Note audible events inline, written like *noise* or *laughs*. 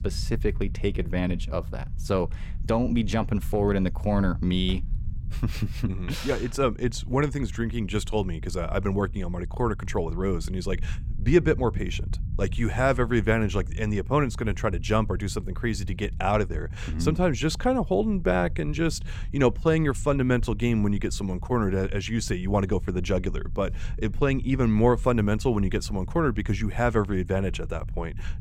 take advantage of that. So don't be jumping forward in the corner, me. *laughs* mm-hmm. Yeah, it's um, it's one of the things drinking just told me because I've been working on my corner control with Rose, and he's like, "Be a bit more patient. Like you have every advantage. Like and the opponent's going to try to jump or do something crazy to get out of there. Mm-hmm. Sometimes just kind of holding back and just you know playing your fundamental game when you get someone cornered, as you say, you want to go for the jugular. But playing even more fundamental when you get someone cornered because you have every advantage at that point.